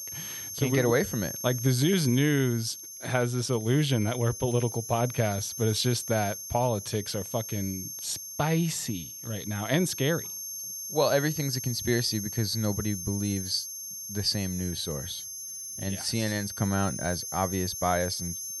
So can't we get away from it. Like the Zoo's News has this illusion that we're political podcasts, but it's just that politics are fucking. Spe- spicy right now and scary well everything's a conspiracy because nobody believes the same news source and yes. CNN's come out as obvious bias and